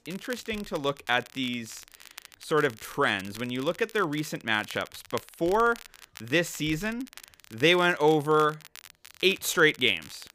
interesting to look at these sort of trends when you look at their recent matchups before this season they went over eight straight games